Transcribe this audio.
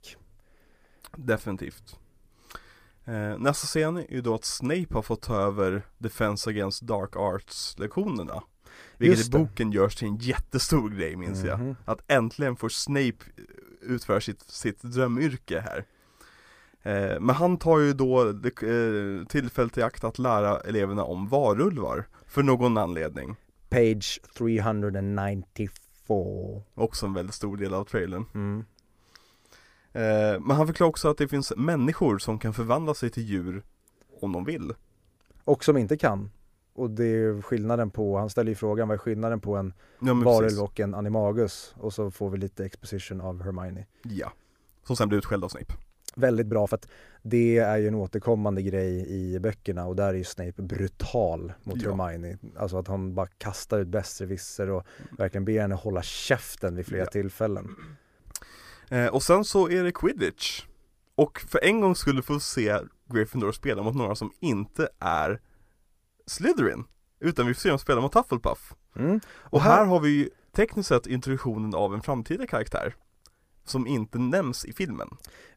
Definitivt Nästa scen är ju då att Snape har fått ta över Defense Against Dark Arts-lektionerna Just Vilket det. i boken görs till en jättestor grej minns mm-hmm. jag Att äntligen får Snape utföra sitt, sitt drömyrke här Men han tar ju då tillfället i akt att lära eleverna om varulvar För någon anledning Page 390 Oh. Också en väldigt stor del av trailen. Mm. Eh, men han förklarar också att det finns människor som kan förvandla sig till djur om de vill. Och som inte kan. Och det är skillnaden på, han ställer ju frågan vad är skillnaden på en ja, varulv och precis. en animagus. Och så får vi lite exposition av Hermione. Ja, som sen blir utskälld av Snape. Väldigt bra för att det är ju en återkommande grej i böckerna och där är ju Snape brutal mot ja. Hermione Alltså att han bara kastar ut bästervisser och verkligen ber henne hålla käften vid flera ja. tillfällen eh, Och sen så är det Quidditch Och för en gång skulle du få se Gryffindor spela mot några som inte är Slytherin Utan vi får se dem spela mot Taffelpuff mm. Och, och här, här har vi ju tekniskt sett introduktionen av en framtida karaktär som inte nämns i filmen.